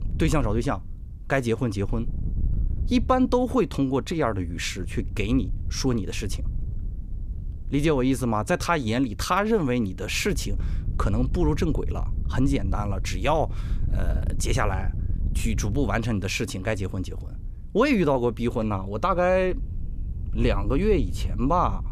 对象找对象，该结婚结婚，一般都会通过这样的语式去给你说你的事情。理解我意思吗？在他眼里，他认为你的事情可能步入正轨了，很简单了，只要呃，接下来去逐步完成你的事情，该结婚结婚。我也遇到过逼婚呐、啊，我大概两个月以前吧